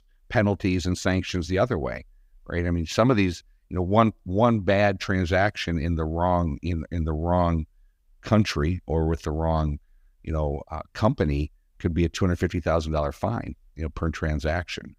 penalties and sanctions the other way right i mean some of these you know one one bad transaction in the wrong in in the wrong country or with the wrong you know uh, company could be a $250,000 fine, you know, per transaction.